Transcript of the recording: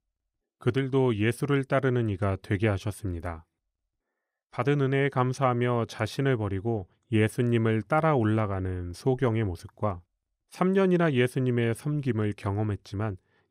그들도 예수를 따르는 이가 되게 하셨습니다. 받은 은혜에 감사하며 자신을 버리고 예수님을 따라 올라가는 소경의 모습과 3년이나 예수님의 섬김을 경험했지만